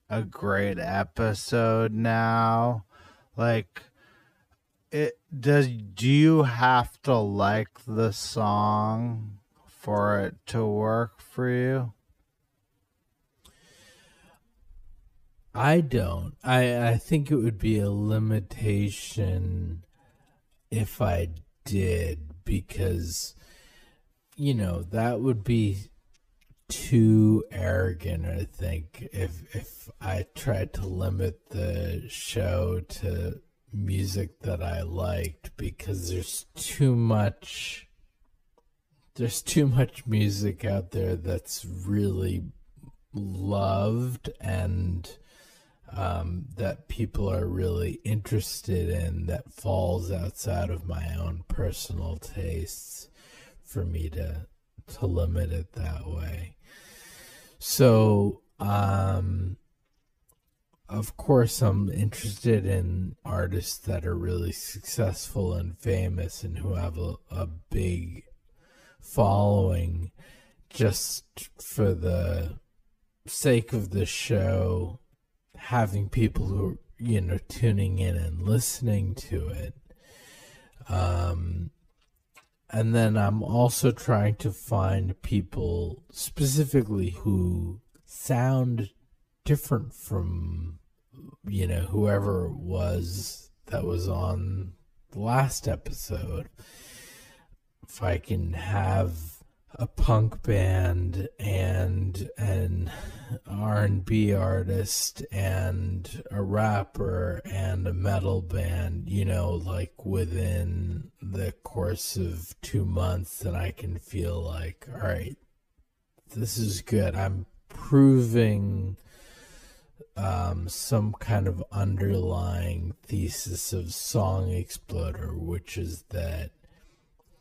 a great episode now. Like it does. Do you have to like the song for it to work for you? I don't, I, I think it would be a limitation if I did, because you know, that would be too arrogant. I think if, if I tried to limit the show to music that I liked, because there's too much, there's too much music out there that's really loved and um, that people are really interested in that falls outside of my own personal tastes for me to to limit it that way so um, of course I'm interested in artists that are really successful and famous and who have a, a big following just for the sake of the show having people who are you know tuning in and listening to it um, and then I'm also trying to find people specifically who sound different from you know whoever it was that was on the last episode if I can have a punk band and an R and B artist and a rapper and a metal band, you know, like within the course of two months, then I can feel like, all right, this is good. I'm proving um some kind of underlying thesis of Song Exploder, which is that